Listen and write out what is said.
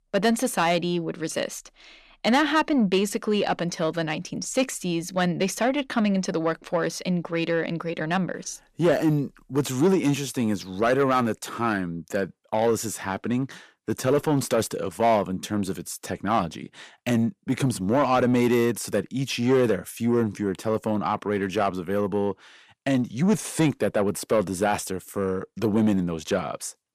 but then society would resist. And that happened basically up until the 1960s when they started coming into the workforce in greater and greater numbers. Yeah, and what's really interesting is right around the time that all this is happening, the telephone starts to evolve in terms of its technology and becomes more automated so that each year there are fewer and fewer telephone operator jobs available. And you would think that that would spell disaster for the women in those jobs.